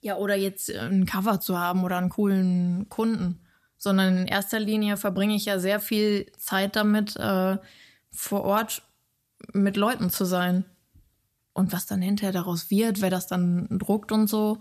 Ja, oder jetzt ein Cover zu haben oder einen coolen Kunden, sondern in erster Linie verbringe ich ja sehr viel Zeit damit äh, vor Ort. Mit Leuten zu sein. Und was dann hinterher daraus wird, wer das dann druckt und so,